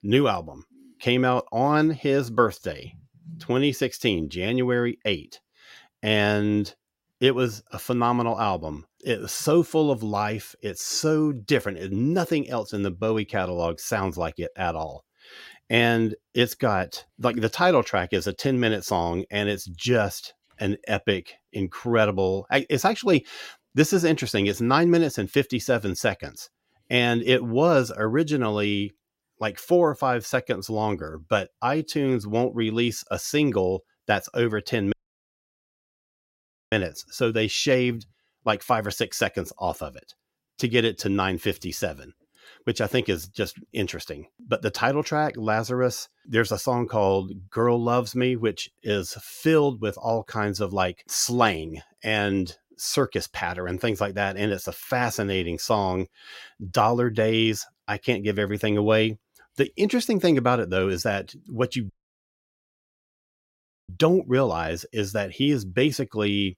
new album came out on his birthday 2016 january 8 and it was a phenomenal album it's so full of life. It's so different. It nothing else in the Bowie catalog sounds like it at all. And it's got like the title track is a 10 minute song and it's just an epic, incredible. It's actually, this is interesting. It's nine minutes and 57 seconds. And it was originally like four or five seconds longer, but iTunes won't release a single that's over 10 minutes. So they shaved like five or six seconds off of it. To get it to 957, which I think is just interesting. But the title track, Lazarus, there's a song called Girl Loves Me, which is filled with all kinds of like slang and circus patter and things like that. And it's a fascinating song. Dollar Days, I Can't Give Everything Away. The interesting thing about it though is that what you don't realize is that he is basically